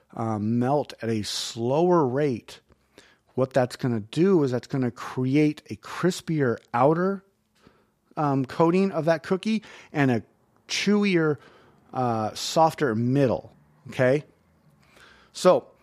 um, melt at a slower rate. What that's going to do is that's going to create a crispier outer um, coating of that cookie and a Chewier, uh, softer middle. Okay, so